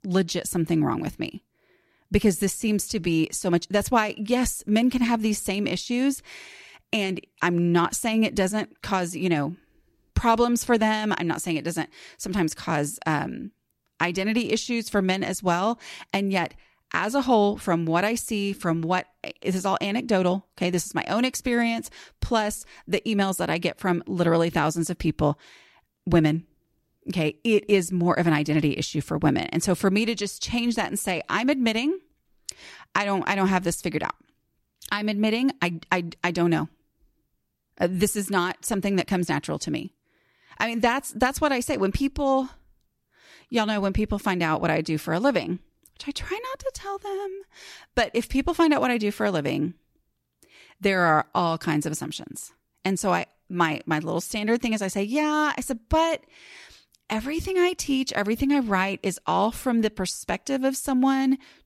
legit something wrong with me because this seems to be so much that's why yes men can have these same issues and i'm not saying it doesn't cause you know problems for them i'm not saying it doesn't sometimes cause um identity issues for men as well and yet as a whole, from what I see, from what this is all anecdotal. Okay, this is my own experience, plus the emails that I get from literally thousands of people, women, okay, it is more of an identity issue for women. And so for me to just change that and say, I'm admitting I don't, I don't have this figured out. I'm admitting I I I don't know. This is not something that comes natural to me. I mean, that's that's what I say. When people, y'all know, when people find out what I do for a living i try not to tell them but if people find out what i do for a living there are all kinds of assumptions and so i my my little standard thing is i say yeah i said but everything i teach everything i write is all from the perspective of someone